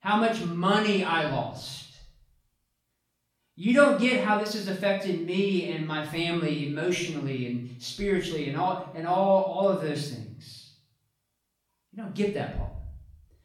how much money i lost you don't get how this has affected me and my family emotionally and spiritually and all and all, all of those things you don't get that paul